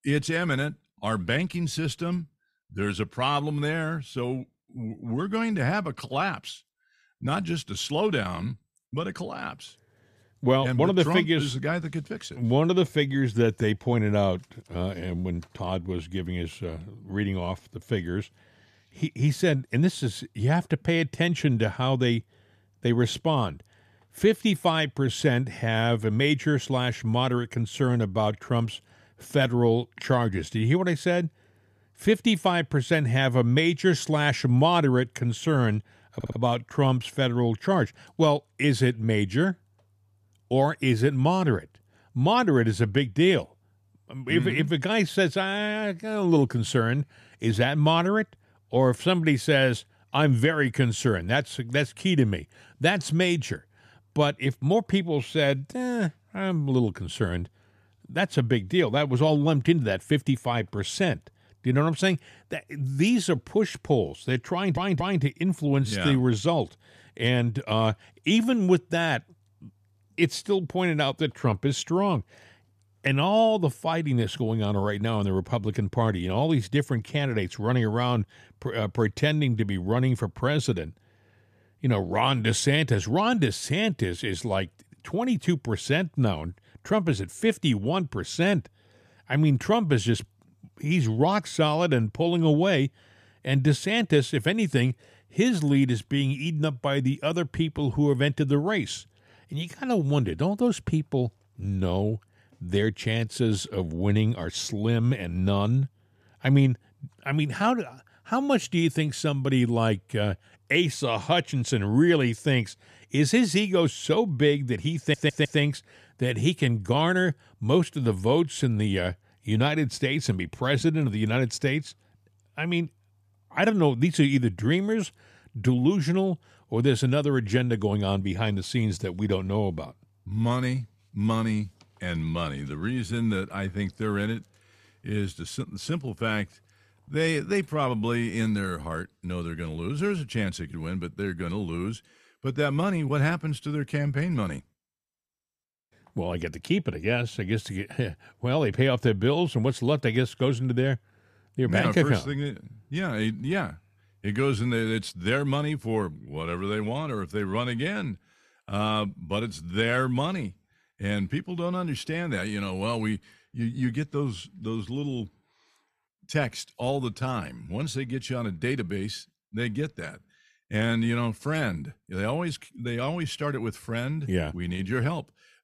it's imminent. Our banking system, there's a problem there. So we're going to have a collapse, not just a slowdown, but a collapse. Well, and one of the Trump figures is the guy that could fix it. One of the figures that they pointed out, uh, and when Todd was giving his uh, reading off the figures, he, he said, and this is you have to pay attention to how they they respond. Fifty five percent have a major slash moderate concern about Trump's federal charges. Do you hear what I said? Fifty five percent have a major slash moderate concern about Trump's federal charge. Well, is it major? Or is it moderate? Moderate is a big deal. If, mm-hmm. if a guy says, I got a little concerned, is that moderate? Or if somebody says, I'm very concerned, that's that's key to me. That's major. But if more people said, eh, I'm a little concerned, that's a big deal. That was all lumped into that 55%. Do you know what I'm saying? That These are push polls. They're trying to influence yeah. the result. And uh, even with that, it's still pointed out that trump is strong. and all the fighting that's going on right now in the republican party and you know, all these different candidates running around pr- uh, pretending to be running for president, you know, ron desantis, ron desantis is like 22% now. trump is at 51%. i mean, trump is just he's rock solid and pulling away. and desantis, if anything, his lead is being eaten up by the other people who have entered the race. And you kind of wonder don't those people know their chances of winning are slim and none I mean I mean how, do, how much do you think somebody like uh, Asa Hutchinson really thinks is his ego so big that he thinks that he can garner most of the votes in the uh, United States and be president of the United States I mean I don't know these are either dreamers delusional or there's another agenda going on behind the scenes that we don't know about. Money, money, and money. The reason that I think they're in it is the simple fact they they probably, in their heart, know they're going to lose. There's a chance they could win, but they're going to lose. But that money, what happens to their campaign money? Well, I get to keep it, I guess. I guess to get. Well, they pay off their bills, and what's left, I guess, goes into their their you bank know, account. First thing they, yeah, yeah it goes in there it's their money for whatever they want or if they run again uh, but it's their money and people don't understand that you know well we you, you get those those little text all the time once they get you on a database they get that and you know friend they always they always start it with friend yeah we need your help